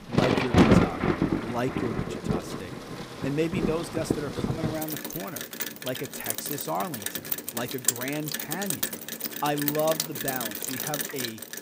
like your Gonzaga, like your Wichita State, and maybe those guys that are coming around the corner, like a Texas Arlington, like a Grand Canyon. I love the balance. We have a